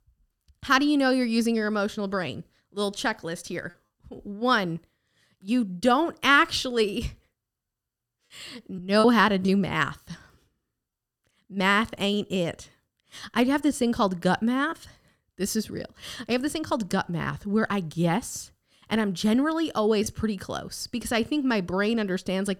how do you know you're using your emotional brain? Little checklist here. One, you don't actually know how to do math. Math ain't it. I have this thing called gut math. This is real. I have this thing called gut math where I guess and i'm generally always pretty close because i think my brain understands